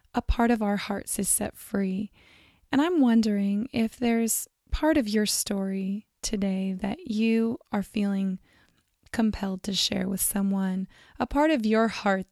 a part of our hearts is set free. And I'm wondering if there's Part of your story today that you are feeling compelled to share with someone, a part of your heart